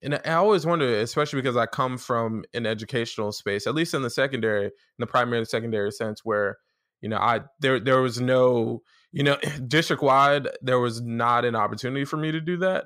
and I always wonder, especially because I come from an educational space, at least in the secondary, in the primary and secondary sense where, you know, I there there was no, you know, district wide, there was not an opportunity for me to do that.